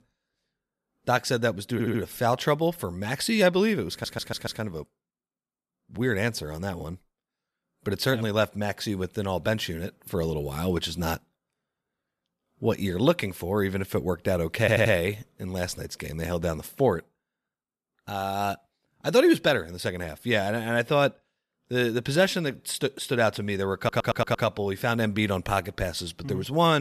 Doc said that was due to foul trouble for Maxi. I believe it was kind of a weird answer on that one, but it certainly yeah. left Maxi with an all bench unit for a little while, which is not what you're looking for, even if it worked out okay in last night's game. They held down the fort. Uh, I thought he was better in the second half. Yeah. And, and I thought, the, the possession that st- stood out to me, there were a couple. We found beat on pocket passes, but mm-hmm. there was